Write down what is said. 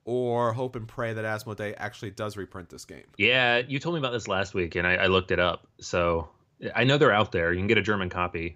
or hope and pray that Asmodee actually does reprint this game. Yeah, you told me about this last week, and I, I looked it up. So I know they're out there. You can get a German copy.